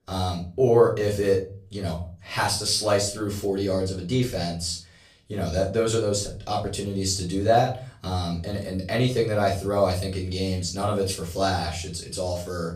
um, or if it you know has to slice through 40 yards of a defense you know, that, those are those t- opportunities to do that. Um, and and anything that I throw, I think, in games, none of it's for flash. It's it's all for